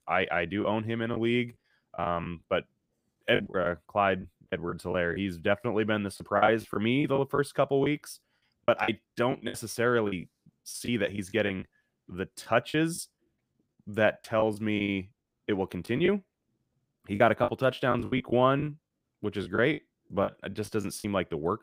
I, I do own him in a league. Um, but Ed uh, Clyde. Edwards Hilaire. He's definitely been the surprise for me the first couple weeks, but I don't necessarily see that he's getting the touches that tells me it will continue. He got a couple touchdowns week one, which is great, but it just doesn't seem like the